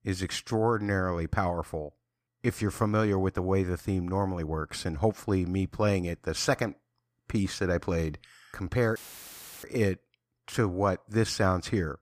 is extraordinarily powerful. If you're familiar with the way the theme normally works, and hopefully me playing it, the second piece that I played, compare it to what this sounds here.